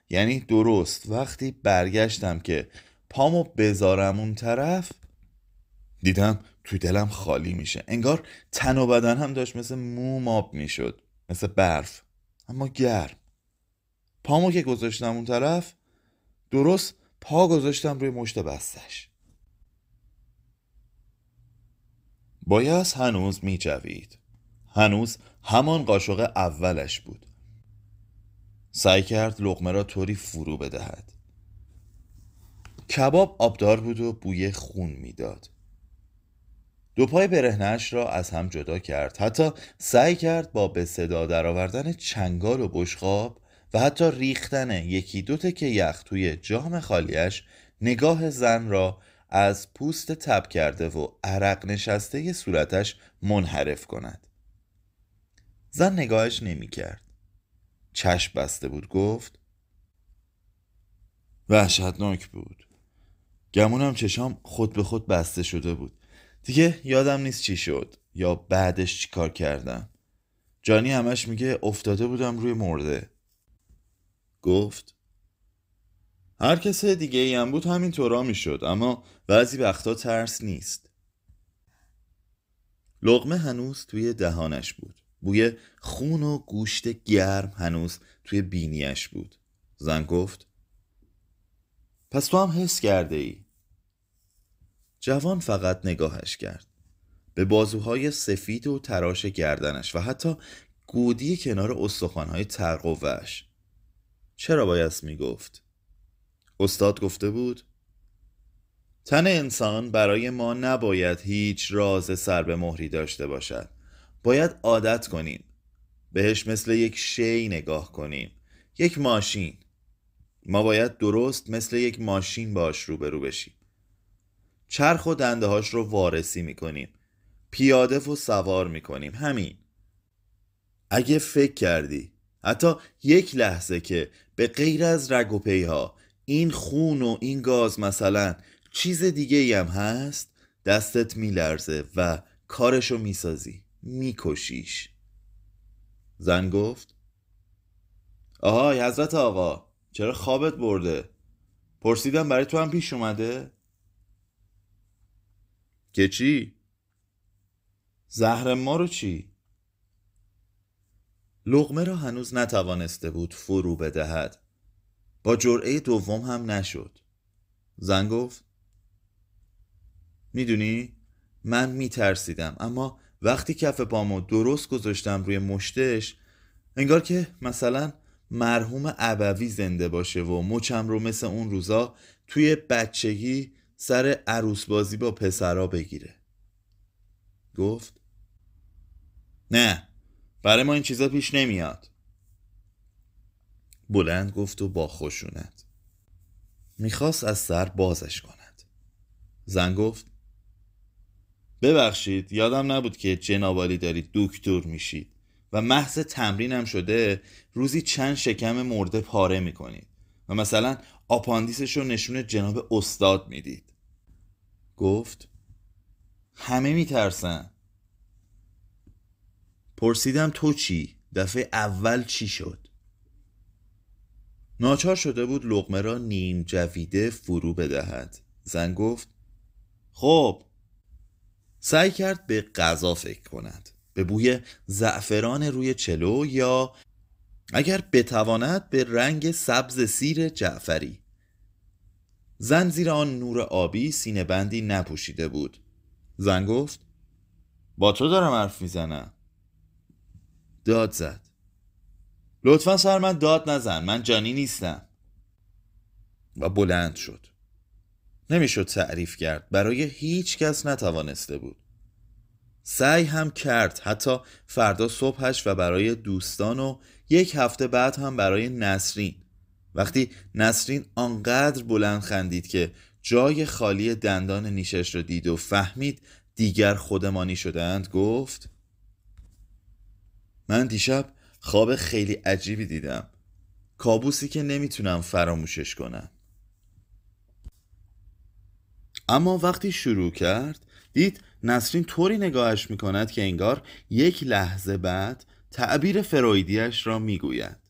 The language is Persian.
یعنی درست وقتی برگشتم که پامو بذارم اون طرف دیدم تو دلم خالی میشه انگار تن و بدن هم داشت مثل موم آب میشد مثل برف اما گرم پامو که گذاشتم اون طرف درست پا گذاشتم روی مشت بستش باید هنوز میجوید هنوز همان قاشق اولش بود سعی کرد لغمه را طوری فرو بدهد کباب آبدار بود و بوی خون میداد دو پای برهنش را از هم جدا کرد حتی سعی کرد با به صدا درآوردن چنگال و بشقاب و حتی ریختن یکی دو تکه یخ توی جام خالیش نگاه زن را از پوست تب کرده و عرق نشسته صورتش منحرف کند زن نگاهش نمیکرد. چشم بسته بود گفت وحشتناک بود گمونم چشام خود به خود بسته شده بود دیگه یادم نیست چی شد یا بعدش چی کار کردم جانی همش میگه افتاده بودم روی مرده گفت هر کس دیگه ایم بود همین طورا میشد اما بعضی وقتا ترس نیست لغمه هنوز توی دهانش بود بوی خون و گوشت گرم هنوز توی بینیش بود زن گفت پس تو هم حس کرده ای؟ جوان فقط نگاهش کرد به بازوهای سفید و تراش گردنش و حتی گودی کنار استخوانهای وش چرا باید می گفت؟ استاد گفته بود تن انسان برای ما نباید هیچ راز سر به مهری داشته باشد باید عادت کنین بهش مثل یک شی نگاه کنین یک ماشین ما باید درست مثل یک ماشین باش رو برو بشیم چرخ و دنده هاش رو وارسی میکنیم پیاده و سوار میکنیم همین اگه فکر کردی حتی یک لحظه که به غیر از رگ و پیها این خون و این گاز مثلا چیز دیگه هم هست دستت میلرزه و کارشو میسازی میکشیش زن گفت آهای حضرت آقا چرا خوابت برده پرسیدم برای تو هم پیش اومده که چی زهر ما رو چی لغمه را هنوز نتوانسته بود فرو بدهد با جرعه دوم هم نشد زن گفت میدونی من میترسیدم اما وقتی کف پامو درست گذاشتم روی مشتش انگار که مثلا مرحوم ابوی زنده باشه و مچم رو مثل اون روزا توی بچگی سر عروس بازی با پسرا بگیره گفت نه برای ما این چیزا پیش نمیاد بلند گفت و با خشونت میخواست از سر بازش کند زن گفت ببخشید یادم نبود که جنابالی دارید دکتر میشید و محض تمرینم شده روزی چند شکم مرده پاره میکنید و مثلا آپاندیسش رو نشون جناب استاد میدید گفت همه میترسن پرسیدم تو چی؟ دفعه اول چی شد؟ ناچار شده بود لغمه را نیم جویده فرو بدهد زن گفت خب سعی کرد به غذا فکر کند به بوی زعفران روی چلو یا اگر بتواند به رنگ سبز سیر جعفری زن زیر آن نور آبی سینه بندی نپوشیده بود زن گفت با تو دارم حرف میزنم داد زد لطفا سر من داد نزن من جانی نیستم و بلند شد نمیشد تعریف کرد برای هیچ کس نتوانسته بود سعی هم کرد حتی فردا صبحش و برای دوستان و یک هفته بعد هم برای نسرین وقتی نسرین آنقدر بلند خندید که جای خالی دندان نیشش را دید و فهمید دیگر خودمانی شدند گفت من دیشب خواب خیلی عجیبی دیدم کابوسی که نمیتونم فراموشش کنم اما وقتی شروع کرد دید نسرین طوری نگاهش میکند که انگار یک لحظه بعد تعبیر فرایدیش را میگوید.